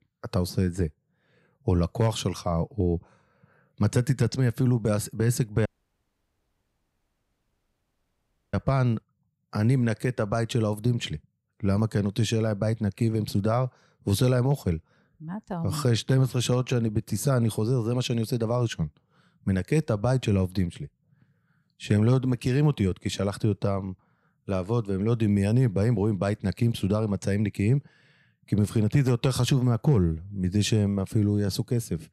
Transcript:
אתה עושה את זה. או לקוח שלך, או... מצאתי את עצמי אפילו בעס... בעסק ביפן, אני מנקה את הבית של העובדים שלי. למה? כי אני נוטה להם בית נקי ומסודר, ועושה להם אוכל. מה אתה אומר? אחרי 12 שעות שאני בטיסה, אני חוזר, זה מה שאני עושה דבר ראשון. מנקה את הבית של העובדים שלי. שהם לא מכירים אותי עוד, כי שלחתי אותם לעבוד, והם לא יודעים מי אני, באים, רואים בית נקי, מסודר, עם מצעים נקיים, כי מבחינתי זה יותר חשוב מהכל, מזה שהם אפילו יעשו כסף.